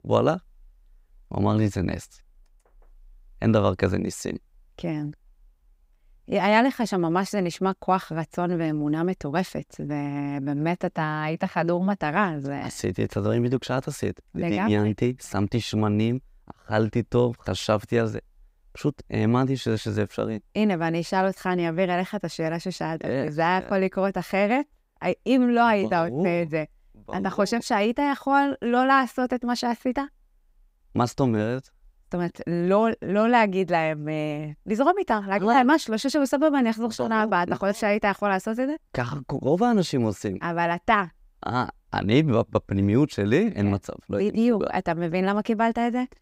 וואלה, הוא אמר לי, זה נס. אין דבר כזה ניסים. כן. היה לך שם ממש זה נשמע כוח רצון ואמונה מטורפת, ובאמת, אתה היית חדור מטרה, אז... זה... עשיתי את הדברים בדיוק שאת עשית. לגמרי. עניינתי, שמתי שמנים. אכלתי טוב, חשבתי על זה, פשוט האמנתי שזה אפשרי. הנה, ואני אשאל אותך, אני אעביר אליך את השאלה ששאלת אותי, זה היה יכול לקרות אחרת? האם לא היית עושה את זה? אתה חושב שהיית יכול לא לעשות את מה שעשית? מה זאת אומרת? זאת אומרת, לא להגיד להם... לזרום איתה, להגיד להם, מה, שלושה שבעים עושה בבה, אני אחזור שנה הבאה, אתה חושב שהיית יכול לעשות את זה? ככה רוב האנשים עושים. אבל אתה... אני, בפנימיות שלי, okay. אין מצב. בדיוק. לא אתה מבין למה קיבלת את זה?